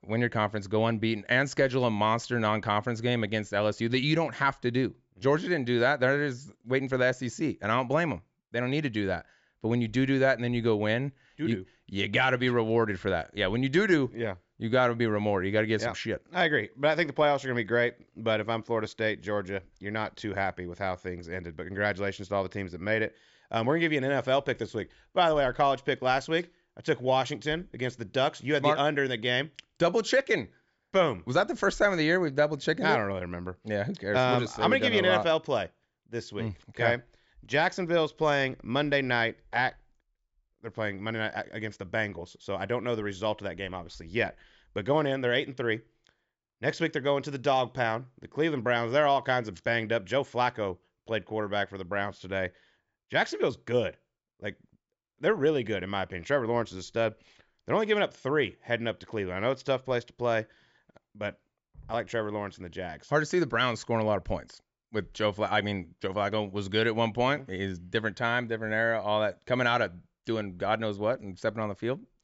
win your conference go unbeaten and schedule a monster non-conference game against lsu that you don't have to do mm-hmm. georgia didn't do that they're just waiting for the sec and i don't blame them they don't need to do that but when you do do that and then you go win, doo-doo. you, you got to be rewarded for that. Yeah, when you do do, yeah, you got to be rewarded. You got to get some yeah. shit. I agree. But I think the playoffs are going to be great. But if I'm Florida State, Georgia, you're not too happy with how things ended. But congratulations to all the teams that made it. Um, we're going to give you an NFL pick this week. By the way, our college pick last week, I took Washington against the Ducks. You had Mark, the under in the game. Double chicken. Boom. Was that the first time of the year we've doubled chicken? I it? don't really remember. Yeah, who cares? Um, we'll just say I'm going to give you an NFL lot. play this week. Mm, okay. okay? Jacksonville's playing Monday night at they're playing Monday night against the Bengals. So I don't know the result of that game obviously yet. But going in they're 8 and 3. Next week they're going to the Dog Pound, the Cleveland Browns. They're all kinds of banged up. Joe Flacco played quarterback for the Browns today. Jacksonville's good. Like they're really good in my opinion. Trevor Lawrence is a stud. They're only giving up 3 heading up to Cleveland. I know it's a tough place to play, but I like Trevor Lawrence and the Jags. Hard to see the Browns scoring a lot of points with joe Fl- i mean joe flacco was good at one point is different time different era all that coming out of doing god knows what and stepping on the field